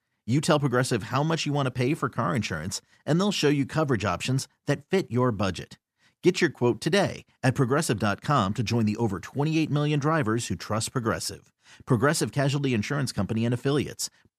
You tell Progressive how much you want to pay for car insurance, and they'll show you coverage options that fit your budget. Get your quote today at progressive.com to join the over 28 million drivers who trust Progressive. Progressive Casualty Insurance Company and Affiliates.